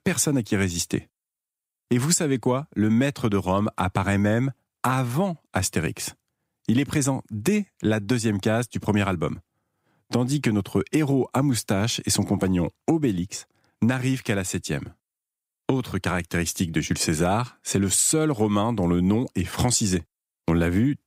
personne à qui résister. Et vous savez quoi Le maître de Rome apparaît même avant Astérix. Il est présent dès la deuxième case du premier album. Tandis que notre héros à moustache et son compagnon Obélix n'arrivent qu'à la septième. Autre caractéristique de Jules César, c'est le seul Romain dont le nom est francisé. On l'a vu,